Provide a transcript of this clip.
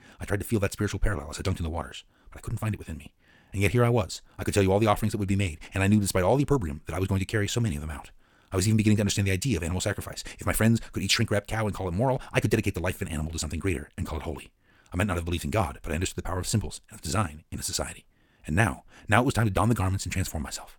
I tried to feel that spiritual parallel as I dunked in the waters, but I couldn't find it within me. And yet here I was. I could tell you all the offerings that would be made, and I knew, despite all the opprobrium, that I was going to carry so many of them out. I was even beginning to understand the idea of animal sacrifice. If my friends could eat shrink wrapped cow and call it moral, I could dedicate the life of an animal to something greater and call it holy. I might not have believed in God, but I understood the power of symbols and of design in a society. And now, now it was time to don the garments and transform myself.